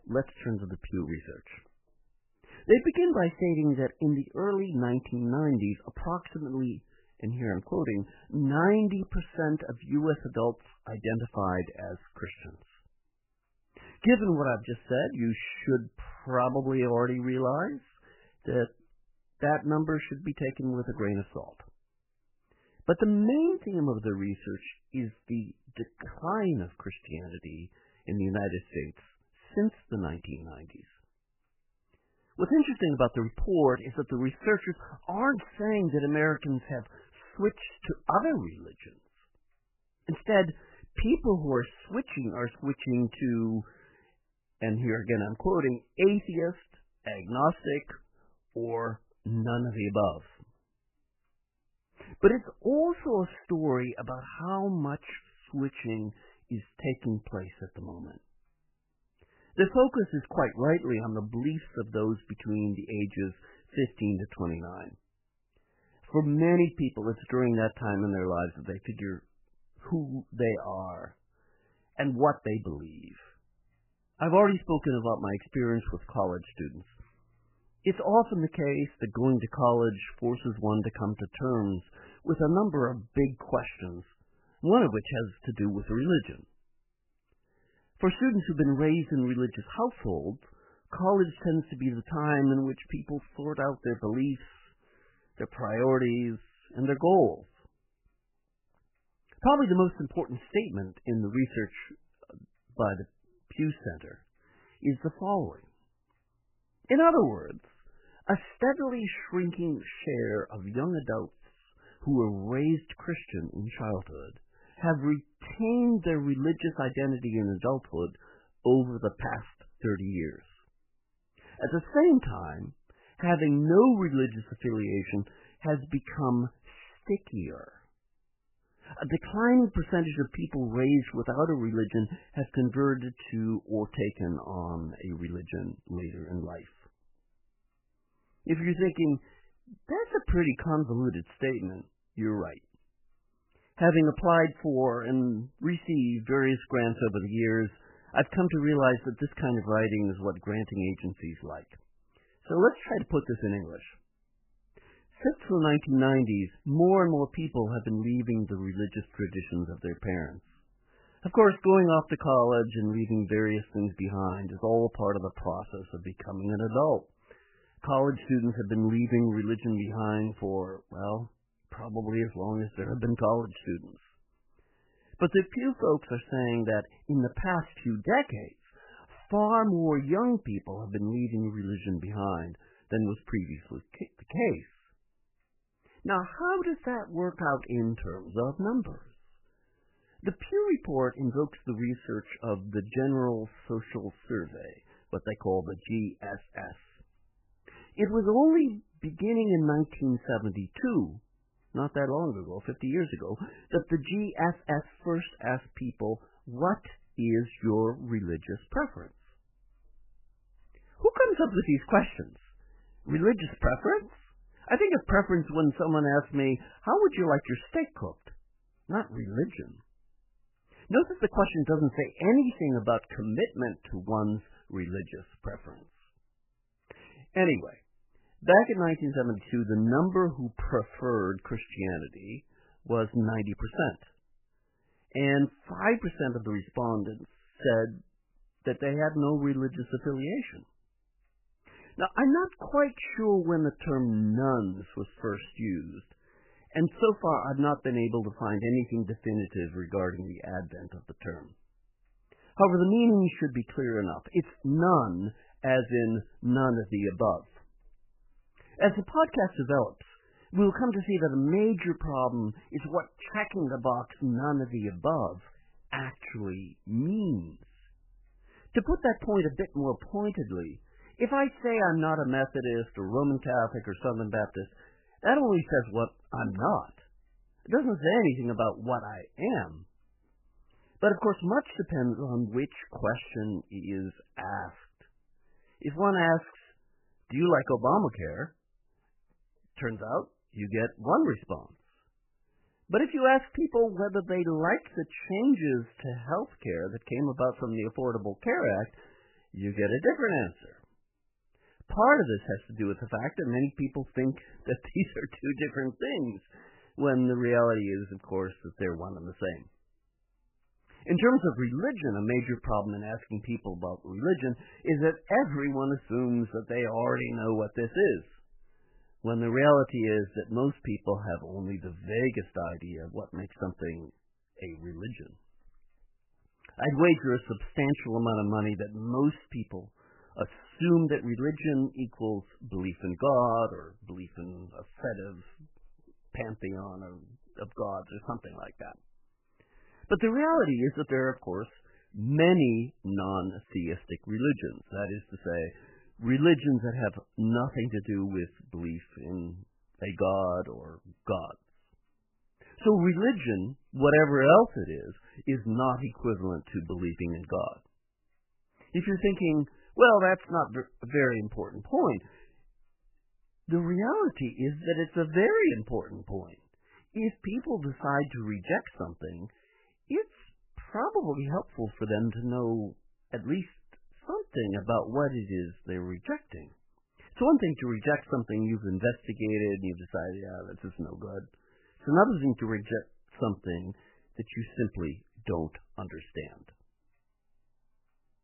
let's turn to the Pew Research. They begin by stating that in the early 1990s, approximately, and here I'm quoting, 90% of US adults identified as Christians. Given what I've just said, you should probably already realize that that number should be taken with a grain of salt. But the main theme of the research is the decline of Christianity in the United States since the 1990s. What's interesting about the report is that the researchers aren't saying that Americans have switched to other religions. Instead, people who are switching are switching to, and here again I'm quoting, atheist, agnostic, or none of the above. But it's also a story about how much switching is taking place at the moment. Their focus is quite rightly on the beliefs of those between the ages 15 to 29. For many people, it's during that time in their lives that they figure. Who they are and what they believe. I've already spoken about my experience with college students. It's often the case that going to college forces one to come to terms with a number of big questions, one of which has to do with religion. For students who've been raised in religious households, college tends to be the time in which people sort out their beliefs, their priorities, and their goals. Probably the most important statement in the research by the Pew Center is the following In other words, a steadily shrinking share of young adults who were raised Christian in childhood have retained their religious identity in adulthood over the past 30 years. At the same time, having no religious affiliation has become stickier. A declining percentage of people raised without a religion have converted to or taken on a religion later in life. If you're thinking, that's a pretty convoluted statement, you're right. Having applied for and received various grants over the years, I've come to realize that this kind of writing is what granting agencies like. So let's try to put this in English. Since the 1990s, more and more people have been leaving the religious traditions of their parents. Of course, going off to college and leaving various things behind is all part of the process of becoming an adult. College students have been leaving religion behind for, well, probably as long as there have been college students. But the Pew folks are saying that in the past few decades, far more young people have been leaving religion behind than was previously ca- the case. Now, how does that work out in terms of numbers? The Pew Report invokes the research of the General Social Survey, what they call the GSS. It was only beginning in 1972, not that long ago, 50 years ago, that the GSS first asked people, What is your religious preference? Who comes up with these questions? Religious preference? I think of preference when someone asks me, How would you like your steak cooked? Not religion. Note that the question doesn't say anything about commitment to one's religious preference. Anyway, back in 1972, the number who preferred Christianity was 90%. And 5% of the respondents said that they had no religious affiliation. Now, I'm not quite sure when the term nuns was first used, and so far I've not been able to find anything definitive regarding the advent of the term. However, the meaning should be clear enough. It's none, as in none of the above. As the podcast develops, we'll come to see that a major problem is what checking the box none of the above actually means. To put that point a bit more pointedly, if I say I'm not a Methodist or Roman Catholic or Southern Baptist, that only says what I'm not. It doesn't say anything about what I am. But of course, much depends on which question is asked. If one asks, Do you like Obamacare? Turns out you get one response. But if you ask people whether they like the changes to health care that came about from the Affordable Care Act, you get a different answer. Part of this has to do with the fact that many people think that these are two different things, when the reality is, of course, that they're one and the same. In terms of religion, a major problem in asking people about religion is that everyone assumes that they already know what this is, when the reality is that most people have only the vaguest idea of what makes something a religion. I'd wager a substantial amount of money that most people. Assume that religion equals belief in God or belief in a set of pantheon or of gods or something like that. But the reality is that there are, of course, many non theistic religions. That is to say, religions that have nothing to do with belief in a god or gods. So religion, whatever else it is, is not equivalent to believing in God. If you're thinking, well, that's not v- a very important point. The reality is that it's a very important point. If people decide to reject something, it's probably helpful for them to know at least something about what it is they're rejecting. It's one thing to reject something you've investigated and you've decided, yeah, this is no good. It's another thing to reject something that you simply don't understand.